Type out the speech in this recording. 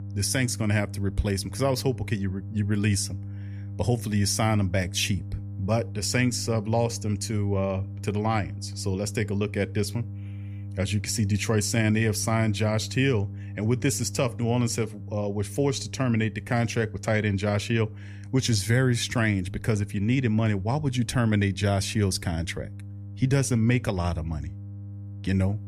the saints gonna have to replace him because i was hoping okay, you, re- you release him but hopefully you sign him back cheap but the Saints have lost them to uh, to the Lions, so let's take a look at this one. As you can see, Detroit saying they have signed Josh Hill, and with this is tough. New Orleans have uh, were forced to terminate the contract with tight end Josh Hill, which is very strange. Because if you needed money, why would you terminate Josh Hill's contract? He doesn't make a lot of money, you know.